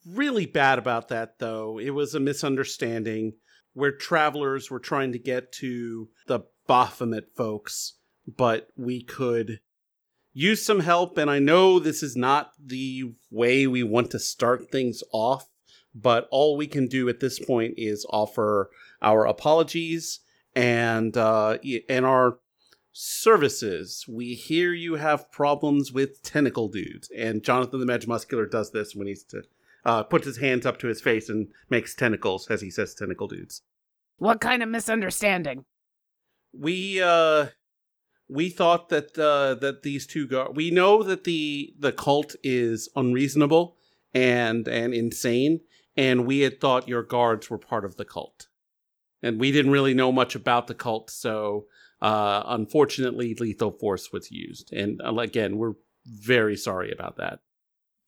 really bad about that though it was a misunderstanding where travelers were trying to get to the Baphomet folks but we could use some help and i know this is not the way we want to start things off but all we can do at this point is offer our apologies and uh and our services we hear you have problems with tentacle dudes and jonathan the Muscular does this when he's to uh puts his hands up to his face and makes tentacles as he says tentacle dudes what kind of misunderstanding we uh we thought that, uh, that these two guards. We know that the, the cult is unreasonable and, and insane, and we had thought your guards were part of the cult. And we didn't really know much about the cult, so uh, unfortunately, lethal force was used. And uh, again, we're very sorry about that.